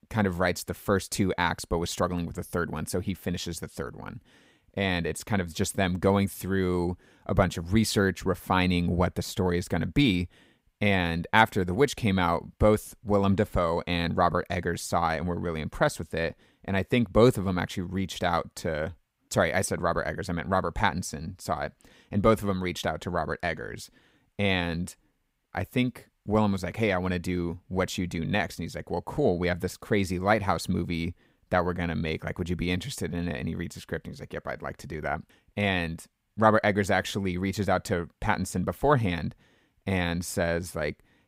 kind of writes the first two acts, but was struggling with the third one. So he finishes the third one. And it's kind of just them going through a bunch of research, refining what the story is going to be. And after The Witch came out, both Willem Dafoe and Robert Eggers saw it and were really impressed with it. And I think both of them actually reached out to... Sorry, I said Robert Eggers. I meant Robert Pattinson saw it. And both of them reached out to Robert Eggers. And I think Willem was like, Hey, I want to do what you do next. And he's like, Well, cool. We have this crazy lighthouse movie that we're gonna make. Like, would you be interested in it? And he reads the script and he's like, Yep, I'd like to do that. And Robert Eggers actually reaches out to Pattinson beforehand and says, like,